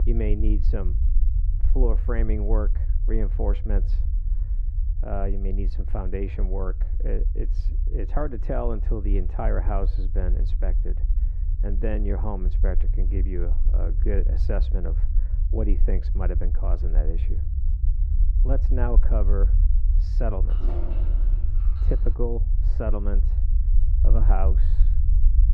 you may need some floor framing work, reinforcements. Uh, you may need some foundation work. It, it's, it's hard to tell until the entire house has been inspected. And then your home inspector can give you a, a good assessment of what he thinks might have been causing that issue. Let's now cover settlement. Typical settlement of a house.